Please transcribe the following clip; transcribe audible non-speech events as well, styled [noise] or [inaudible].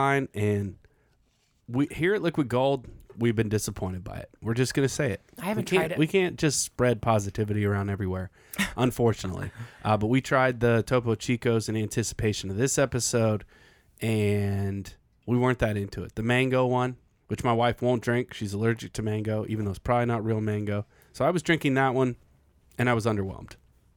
and. We, here at Liquid Gold, we've been disappointed by it. We're just going to say it. I haven't we tried it. We can't just spread positivity around everywhere, [laughs] unfortunately. Uh, but we tried the Topo Chicos in anticipation of this episode, and we weren't that into it. The mango one, which my wife won't drink, she's allergic to mango, even though it's probably not real mango. So I was drinking that one, and I was underwhelmed.